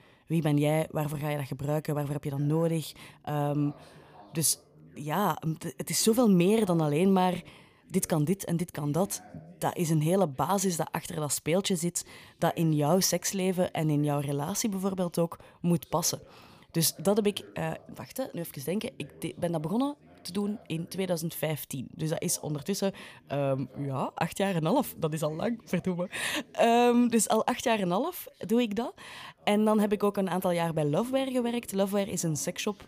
wie ben jij, waarvoor ga je dat gebruiken, waarvoor heb je dat nodig. Um, dus ja, het is zoveel meer dan alleen maar. Dit kan dit en dit kan dat. Dat is een hele basis dat achter dat speeltje zit, dat in jouw seksleven en in jouw relatie bijvoorbeeld ook moet passen. Dus dat heb ik... Uh, Wacht, nu even denken. Ik ben dat begonnen... Te doen in 2015. Dus dat is ondertussen um, ja, acht jaar en een half. Dat is al lang, verdoemen. Um, dus al acht jaar en een half doe ik dat. En dan heb ik ook een aantal jaar bij Lovewear gewerkt. Lovewear is een sex